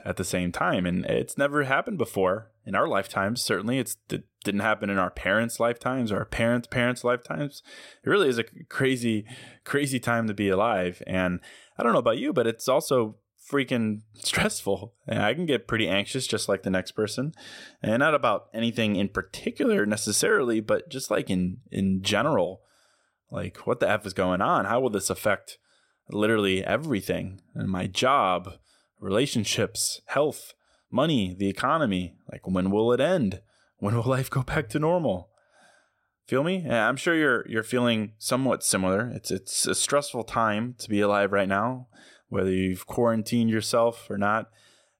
at the same time. And it's never happened before. In our lifetimes, certainly it's, it didn't happen in our parents' lifetimes or our parents' parents' lifetimes. It really is a crazy, crazy time to be alive. And I don't know about you, but it's also freaking stressful. And I can get pretty anxious, just like the next person. And not about anything in particular necessarily, but just like in, in general, like what the F is going on? How will this affect literally everything? And my job, relationships, health money the economy like when will it end when will life go back to normal feel me i'm sure you're you're feeling somewhat similar it's it's a stressful time to be alive right now whether you've quarantined yourself or not